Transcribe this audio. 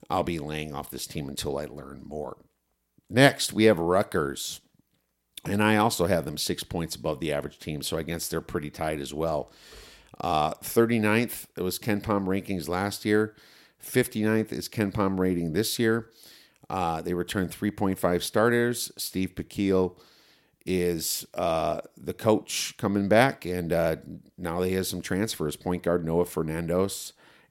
I'll be laying off this team until I learn more. Next, we have Rutgers. And I also have them six points above the average team. So I guess they're pretty tight as well. Uh, 39th, it was Ken Palm rankings last year. 59th is Ken Palm rating this year. Uh, they returned 3.5 starters. Steve Pekiel is uh, the coach coming back. And uh, now they have some transfers. Point guard Noah Fernandez.